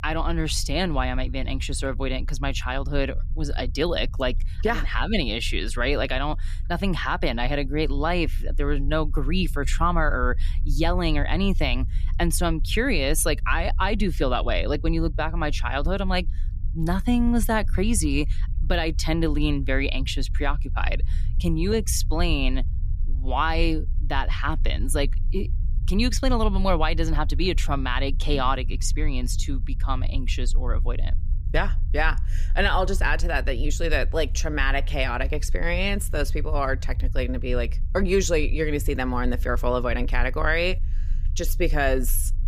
i don't understand why i might be anxious or avoidant because my childhood was idyllic like yeah. i didn't have any issues right like i don't nothing happened i had a great life there was no grief or trauma or yelling or anything and so i'm curious like i i do feel that way like when you look back on my childhood i'm like nothing was that crazy but i tend to lean very anxious preoccupied can you explain why that happens like it, can you explain a little bit more why it doesn't have to be a traumatic, chaotic experience to become anxious or avoidant? Yeah, yeah. And I'll just add to that that usually, that like traumatic, chaotic experience, those people are technically going to be like, or usually you're going to see them more in the fearful, avoidant category just because